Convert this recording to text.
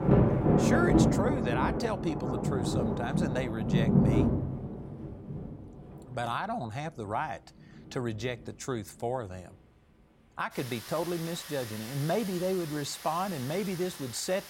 Sure it's true that I tell people the truth sometimes and they reject me. But I don't have the right to reject the truth for them. I could be totally misjudging it, and maybe they would respond, and maybe this would set